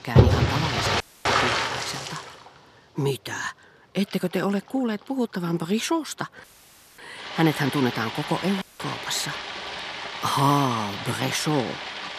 ihan tavalliselta kuolevaiselta. Mitä? Ettekö te ole kuulleet puhuttavan Hänet Hänethän tunnetaan koko Euroopassa. Ah, Brichot,